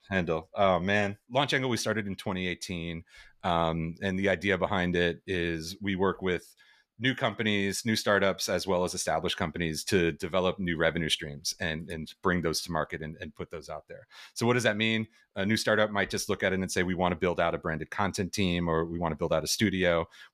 handle. Oh man, Launch Angle, we started in 2018. Um, and the idea behind it is we work with new companies new startups as well as established companies to develop new revenue streams and and bring those to market and, and put those out there so what does that mean a new startup might just look at it and say we want to build out a branded content team or we want to build out a studio